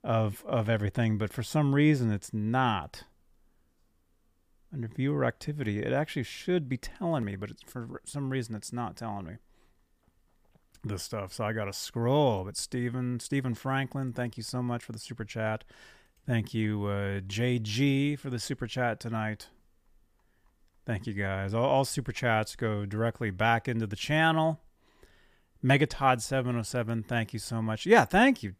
of, of everything but for some reason it's not under viewer activity it actually should be telling me but it's for some reason it's not telling me the stuff so i got to scroll but stephen stephen franklin thank you so much for the super chat Thank you, uh, JG, for the super chat tonight. Thank you, guys. All, all super chats go directly back into the channel. Megatod707, thank you so much. Yeah, thank you,